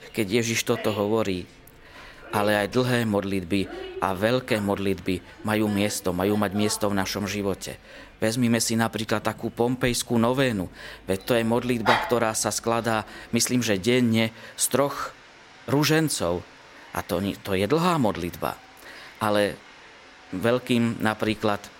keď Ježiš toto hovorí? Ale aj dlhé modlitby a veľké modlitby majú miesto, majú mať miesto v našom živote. Vezmime si napríklad takú pompejskú novénu, veď to je modlitba, ktorá sa skladá, myslím, že denne, z troch ružencov. A to, to je dlhá modlitba. Ale veľkým napríklad,